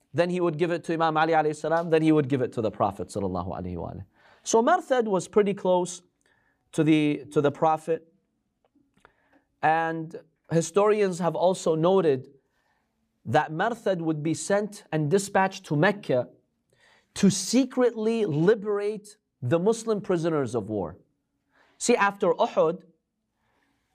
then he would give it to Imam Ali, salam, then he would give it to the Prophet. So Marthad was pretty close to the, to the Prophet, and historians have also noted. That Marthad would be sent and dispatched to Mecca to secretly liberate the Muslim prisoners of war. See, after Uhud,